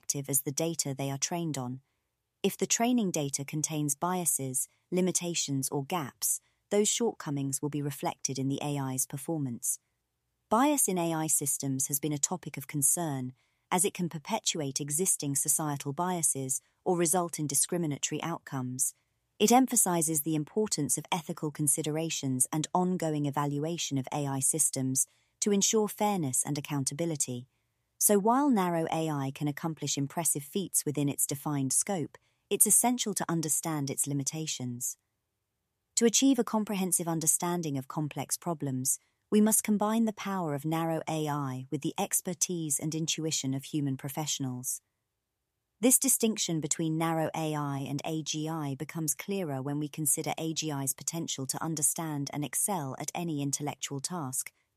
as the data they are trained on. If the training data contains biases, limitations, or gaps, those shortcomings will be reflected in the AI's performance. Bias in AI systems has been a topic of concern, as it can perpetuate existing societal biases or result in discriminatory outcomes. It emphasizes the importance of ethical considerations and ongoing evaluation of AI systems to ensure fairness and accountability. So, while narrow AI can accomplish impressive feats within its defined scope, it's essential to understand its limitations. To achieve a comprehensive understanding of complex problems, we must combine the power of narrow AI with the expertise and intuition of human professionals. This distinction between narrow AI and AGI becomes clearer when we consider AGI's potential to understand and excel at any intellectual task,